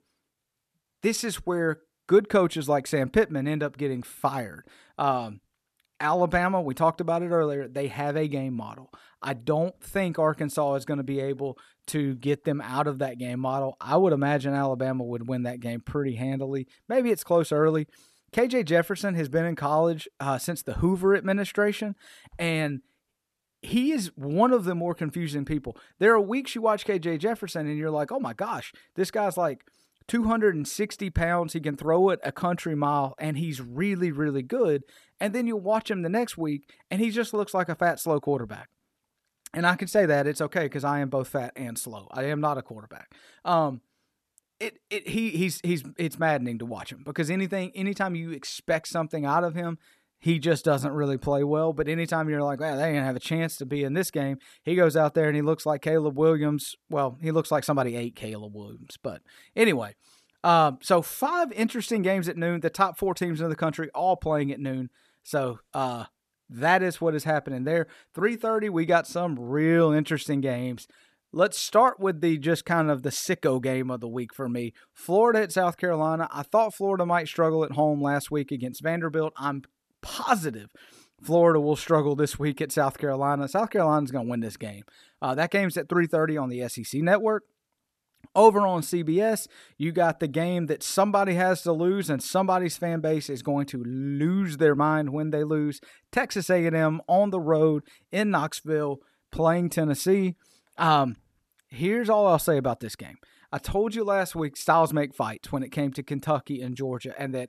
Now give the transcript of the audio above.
this is where, Good coaches like Sam Pittman end up getting fired. Um, Alabama, we talked about it earlier, they have a game model. I don't think Arkansas is going to be able to get them out of that game model. I would imagine Alabama would win that game pretty handily. Maybe it's close early. KJ Jefferson has been in college uh, since the Hoover administration, and he is one of the more confusing people. There are weeks you watch KJ Jefferson and you're like, oh my gosh, this guy's like. Two hundred and sixty pounds. He can throw it a country mile, and he's really, really good. And then you'll watch him the next week, and he just looks like a fat, slow quarterback. And I can say that it's okay because I am both fat and slow. I am not a quarterback. Um, it, it, he, he's, he's, it's maddening to watch him because anything, anytime you expect something out of him he just doesn't really play well but anytime you're like well, wow, they ain't have a chance to be in this game he goes out there and he looks like caleb williams well he looks like somebody ate caleb williams but anyway um, so five interesting games at noon the top four teams in the country all playing at noon so uh, that is what is happening there 3.30 we got some real interesting games let's start with the just kind of the sicko game of the week for me florida at south carolina i thought florida might struggle at home last week against vanderbilt i'm positive florida will struggle this week at south carolina south carolina's going to win this game uh, that game's at 3.30 on the sec network over on cbs you got the game that somebody has to lose and somebody's fan base is going to lose their mind when they lose texas a&m on the road in knoxville playing tennessee um, here's all i'll say about this game I told you last week, styles make fights when it came to Kentucky and Georgia, and